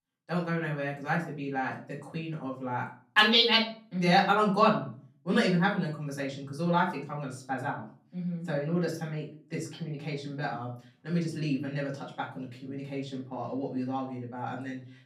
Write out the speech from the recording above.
Don't go nowhere. Cause I used to be like the queen of like I'm leaving. Yeah. Mm-hmm. And I'm gone. We're not even having a conversation. Cause all I think I'm gonna spaz out. Mm-hmm. So in order to make this communication better, let me just leave and never touch back on the communication part or what we've argued about and then